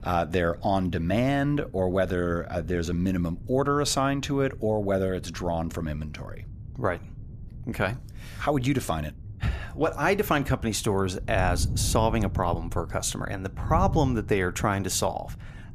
uh, they're on demand or whether uh, there's a minimum order assigned to it or whether it's drawn from inventory. Right. Okay. How would you define it? What I define company stores as solving a problem for a customer and the problem that they are trying to solve.